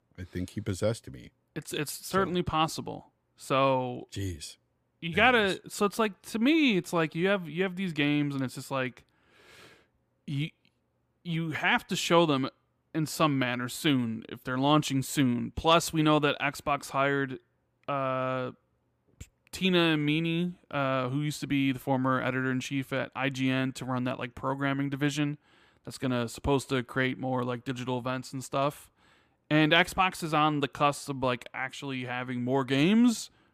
I think he possessed me. It's, it's certainly so. possible. So, geez. You Anyways. gotta, so it's like, to me, it's like you have, you have these games and it's just like you, you have to show them in some manner soon if they're launching soon. Plus, we know that Xbox hired, uh, tina Amini, uh, who used to be the former editor in chief at ign to run that like programming division that's gonna supposed to create more like digital events and stuff and xbox is on the cusp of like actually having more games